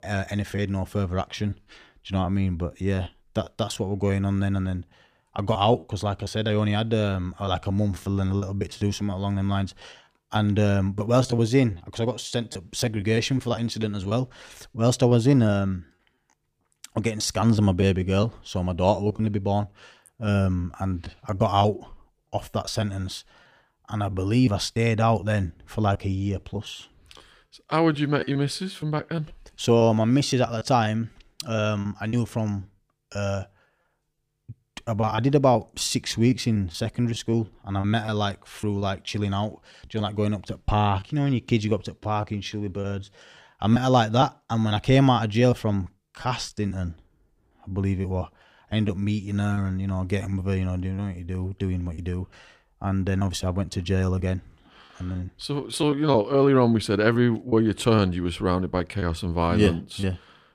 uh, NFA'd, no further action. Do you know what I mean? But yeah, that that's what we're going on then and then. I got out because, like I said, I only had, um like, a month and a little bit to do something along them lines. and um. But whilst I was in, because I got sent to segregation for that incident as well, whilst I was in, um, I was getting scans of my baby girl, so my daughter was going to be born, um, and I got out off that sentence, and I believe I stayed out then for, like, a year plus. So how would you met your missus from back then? So my missus at the time, um, I knew from... Uh, about, I did about six weeks in secondary school and I met her like through like chilling out, doing like going up to the park. You know, when you kids you go up to the park and chill chili birds. I met her like that and when I came out of jail from Castington, I believe it was, I ended up meeting her and you know, getting with her, you know, doing what you do, doing what you do. And then obviously I went to jail again. And then So so, you know, earlier on we said everywhere you turned you were surrounded by chaos and violence. Yeah. yeah.